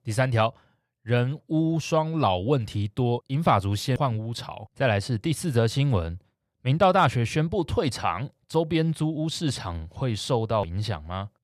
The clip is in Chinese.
。第三条人屋双老问题多，银发族先换屋潮。再来是第四则新闻，明道大学宣布退场。周边租屋市场会受到影响吗